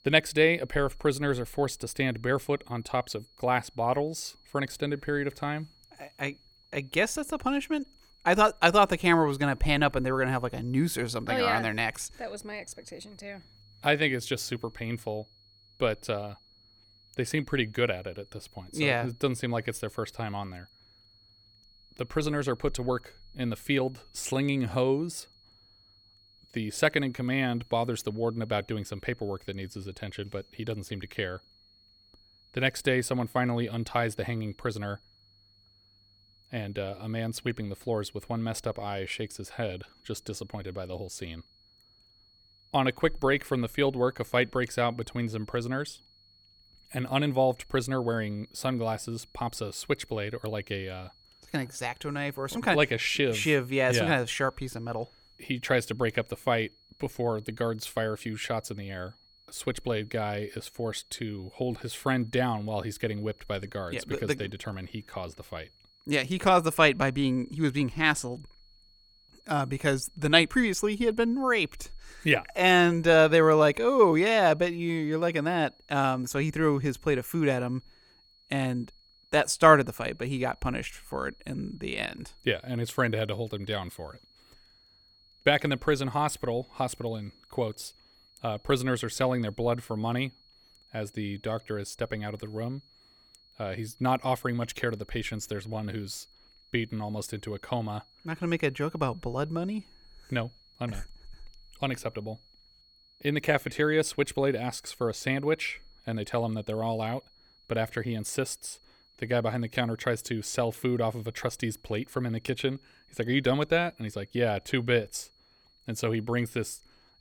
the next day, a pair of prisoners are forced to stand barefoot on tops of glass bottles for an extended period of time. I, I, I guess that's a punishment. I thought I thought the camera was gonna pan up and they were gonna have like a noose or something oh, around yeah. their necks. That was my expectation too. I think it's just super painful, but uh, they seem pretty good at it at this point. So yeah, it, it doesn't seem like it's their first time on there. The prisoners are put to work in the field slinging hose the second in command bothers the warden about doing some paperwork that needs his attention but he doesn't seem to care the next day someone finally unties the hanging prisoner and uh, a man sweeping the floors with one messed up eye shakes his head just disappointed by the whole scene on a quick break from the field work a fight breaks out between some prisoners an uninvolved prisoner wearing sunglasses pops a switchblade or like a uh, it's like an exacto knife or some or, kind like of like a shiv, shiv yeah some yeah. kind of sharp piece of metal he tries to break up the fight before the guards fire a few shots in the air. Switchblade guy is forced to hold his friend down while he's getting whipped by the guards yeah, because the, the, they determine he caused the fight. Yeah, he caused the fight by being, he was being hassled uh, because the night previously he had been raped. Yeah. And uh, they were like, oh yeah, I bet you, you're liking that. Um, so he threw his plate of food at him and that started the fight, but he got punished for it in the end. Yeah, and his friend had to hold him down for it. Back in the prison hospital, hospital in quotes, uh, prisoners are selling their blood for money as the doctor is stepping out of the room. Uh, he's not offering much care to the patients. There's one who's beaten almost into a coma. Not going to make a joke about blood money? No, I'm not. Unacceptable. In the cafeteria, Switchblade asks for a sandwich and they tell him that they're all out. But after he insists, the guy behind the counter tries to sell food off of a trustee's plate from in the kitchen. He's like, Are you done with that? And he's like, Yeah, two bits. And so he brings this,